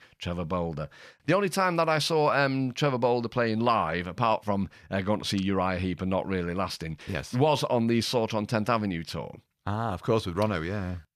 Trevor Boulder. The only time that I saw um, Trevor Boulder playing live, apart from uh, going to see Uriah Heep and not really lasting, yes. was on the Sort on 10th Avenue tour. Ah, of course, with Ronno, yeah.